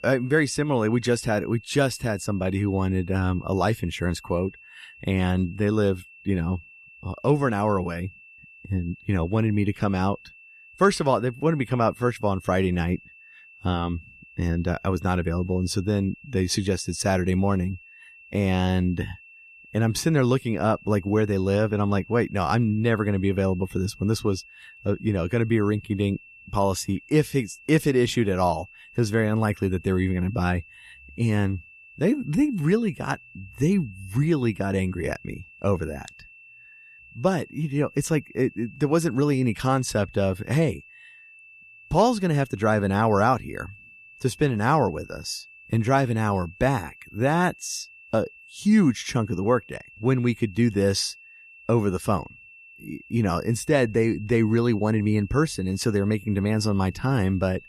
very similarly, we just had, we just had somebody who wanted, um, a life insurance quote and they lived, you know, over an hour away and, you know, wanted me to come out. First of all, they wanted me to come out first of all on Friday night. Um, and i was not available and so then they suggested saturday morning and and i'm sitting there looking up like where they live and i'm like wait no i'm never going to be available for this one this was a, you know going to be a rinky dink policy if it's, if it issued at all it was very unlikely that they were even going to buy and they they really got they really got angry at me over that but you know it's like it, it, there wasn't really any concept of hey paul's going to have to drive an hour out here to spend an hour with us and drive an hour back. That's a huge chunk of the workday when we could do this over the phone. You know, instead they, they really wanted me in person. And so they were making demands on my time, but